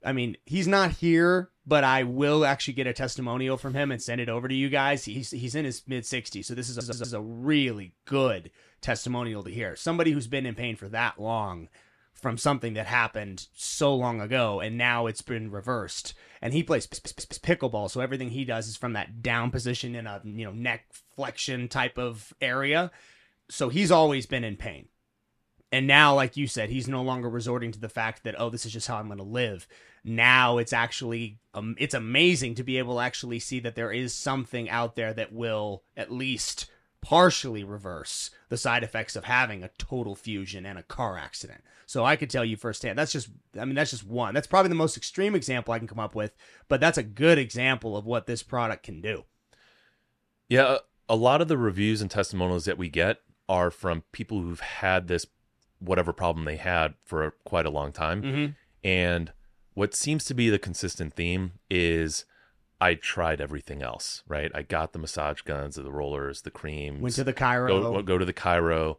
I mean, he's not here, but I will actually get a testimonial from him and send it over to you guys. He's he's in his mid sixties, so this is a really good testimonial to hear. Somebody who's been in pain for that long from something that happened so long ago and now it's been reversed. And he plays pickleball, so everything he does is from that down position in a you know neck flexion type of area. So he's always been in pain and now like you said he's no longer resorting to the fact that oh this is just how i'm going to live now it's actually um, it's amazing to be able to actually see that there is something out there that will at least partially reverse the side effects of having a total fusion and a car accident so i could tell you firsthand that's just i mean that's just one that's probably the most extreme example i can come up with but that's a good example of what this product can do yeah a lot of the reviews and testimonials that we get are from people who've had this whatever problem they had for a, quite a long time. Mm-hmm. And what seems to be the consistent theme is I tried everything else. Right. I got the massage guns or the rollers, the creams. went to the Cairo, go, go to the Cairo.